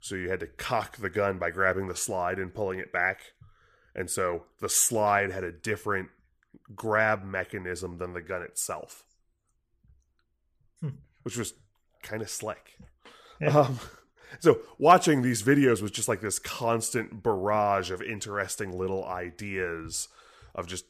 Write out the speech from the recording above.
so you had to cock the gun by grabbing the slide and pulling it back, and so the slide had a different grab mechanism than the gun itself. Which was kind of slick. Yeah. Um, so watching these videos was just like this constant barrage of interesting little ideas, of just